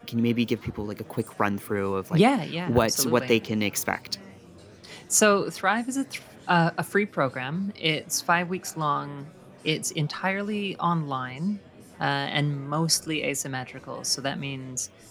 can you maybe give people like a quick run through of like yeah, yeah what's, what they can expect so thrive is a, th- uh, a free program it's five weeks long it's entirely online uh, and mostly asymmetrical so that means